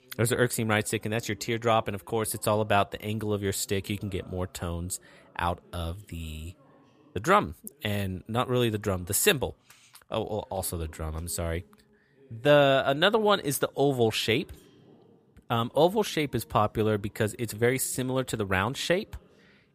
there's an erc's right stick and that's your teardrop and of course it's all about the angle of your stick you can get more tones out of the, the drum and not really the drum the cymbal oh well, also the drum i'm sorry the another one is the oval shape um oval shape is popular because it's very similar to the round shape